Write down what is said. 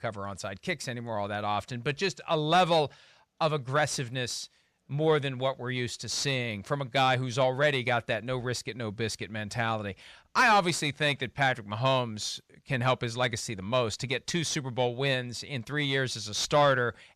onside kicks anymore all that often, but just a level of aggressiveness more than what we're used to seeing from a guy who's already got that no risk at no biscuit mentality. I obviously think that Patrick Mahomes can help his legacy the most to get two Super Bowl wins in 3 years as a starter